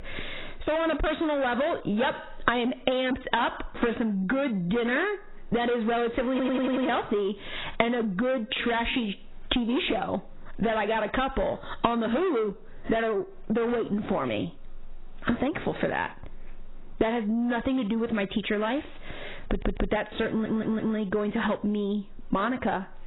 So, on a personal level, yep, I am amped up for some good dinner. That is relatively healthy and a good trashy TV show that I got a couple on the Hulu that are, they're waiting for me. I'm thankful for that. That has nothing to do with my teacher life, but that's certainly going to help me, Monica,